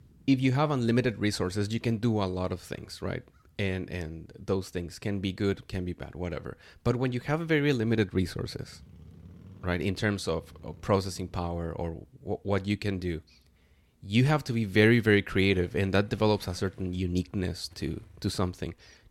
if you have unlimited resources you can do a lot of things right and, and those things can be good can be bad whatever but when you have very limited resources right in terms of, of processing power or w- what you can do you have to be very very creative and that develops a certain uniqueness to, to something